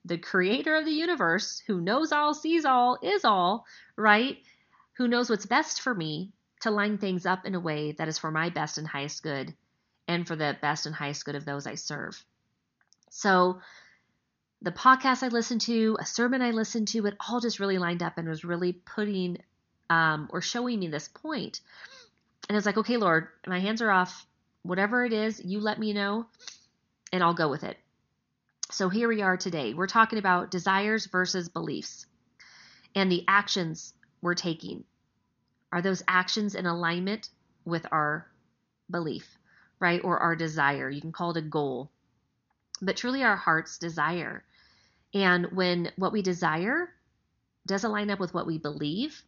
the creator of the universe who knows all, sees all, is all, right. Who knows what's best for me to line things up in a way that is for my best and highest good and for the best and highest good of those I serve? So, the podcast I listened to, a sermon I listened to, it all just really lined up and was really putting um, or showing me this point. And I was like, okay, Lord, my hands are off. Whatever it is, you let me know and I'll go with it. So, here we are today. We're talking about desires versus beliefs and the actions we're taking. Are those actions in alignment with our belief, right, or our desire? You can call it a goal, but truly, our heart's desire. And when what we desire doesn't line up with what we believe,